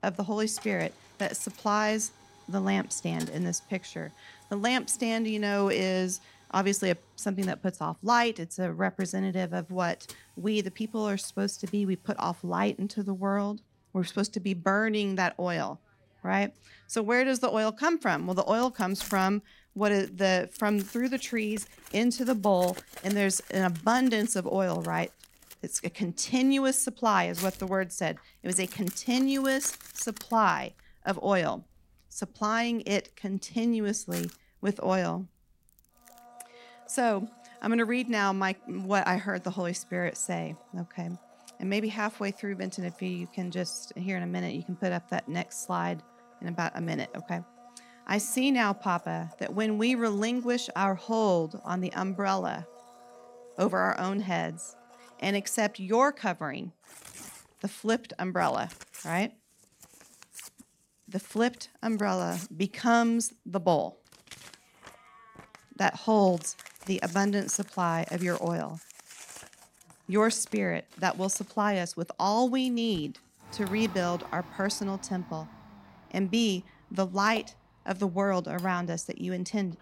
of the Holy Spirit that supplies the lampstand in this picture. The lampstand, you know, is. Obviously, something that puts off light—it's a representative of what we, the people, are supposed to be. We put off light into the world. We're supposed to be burning that oil, right? So where does the oil come from? Well, the oil comes from what the from through the trees into the bowl, and there's an abundance of oil, right? It's a continuous supply, is what the word said. It was a continuous supply of oil, supplying it continuously with oil so i'm going to read now mike what i heard the holy spirit say okay and maybe halfway through vinton if you, you can just here in a minute you can put up that next slide in about a minute okay i see now papa that when we relinquish our hold on the umbrella over our own heads and accept your covering the flipped umbrella right the flipped umbrella becomes the bowl that holds the abundant supply of your oil, your spirit that will supply us with all we need to rebuild our personal temple and be the light of the world around us that you intend